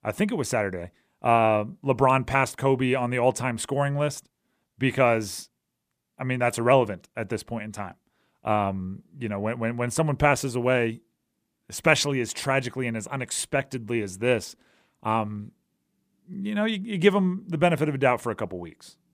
I think it was Saturday, uh, LeBron passed Kobe on the all-time scoring list. Because I mean, that's irrelevant at this point in time. Um, you know, when when when someone passes away, especially as tragically and as unexpectedly as this. Um, you know, you, you give him the benefit of a doubt for a couple of weeks,